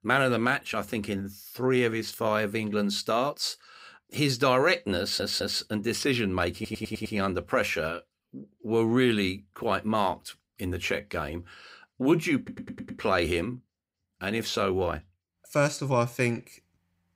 Man of the match, I think, in three of his five England starts. His directness and decision making under pressure were really quite marked in the Czech game. Would you play him? And if so, why? First of all, I think